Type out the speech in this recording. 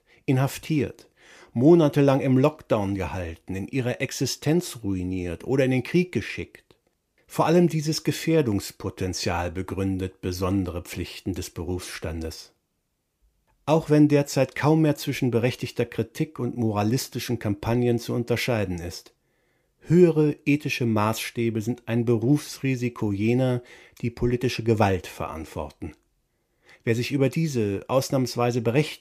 inhaftiert, monatelang im Lockdown gehalten, in ihrer Existenz ruiniert oder in den Krieg geschickt. Vor allem dieses Gefährdungspotenzial begründet besondere Pflichten des Berufsstandes auch wenn derzeit kaum mehr zwischen berechtigter Kritik und moralistischen Kampagnen zu unterscheiden ist. Höhere ethische Maßstäbe sind ein Berufsrisiko jener, die politische Gewalt verantworten. Wer sich über diese ausnahmsweise